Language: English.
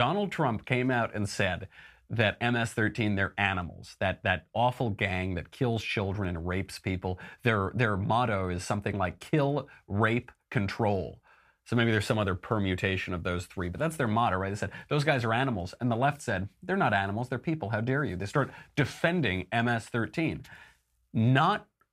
Trump came out and said that MS-13, they're animals, that, that awful gang that kills children and rapes people. Their, their motto is something like kill, rape, control. So maybe there's some other permutation of those three, but that's their motto, right? They said, those guys are animals. And the left said, they're not animals, they're people. How dare you? They start defending MS-13. Not